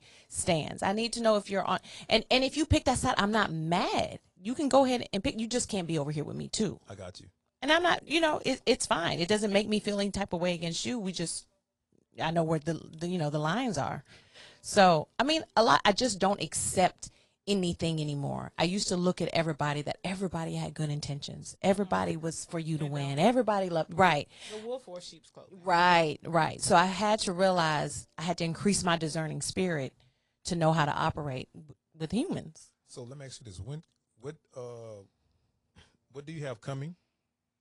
stands i need to know if you're on and and if you pick that side i'm not mad you can go ahead and pick you just can't be over here with me too i got you and i'm not you know it, it's fine it doesn't make me feel any type of way against you we just i know where the, the you know the lines are so i mean a lot i just don't accept Anything anymore? I used to look at everybody; that everybody had good intentions. Everybody was for you to win. Everybody loved right. The wolf or sheep's clothing. Right, right. So I had to realize I had to increase my discerning spirit to know how to operate w- with humans. So let me ask you this: when, what uh, what do you have coming?